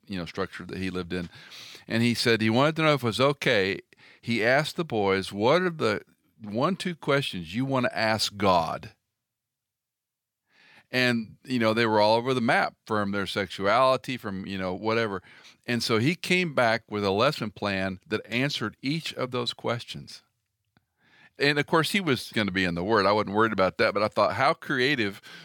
you know, structure that he lived in. And he said he wanted to know if it was okay. He asked the boys, what are the one, two questions you want to ask God? And, you know, they were all over the map from their sexuality, from you know, whatever. And so he came back with a lesson plan that answered each of those questions. And of course, he was going to be in the word. I wasn't worried about that, but I thought, how creative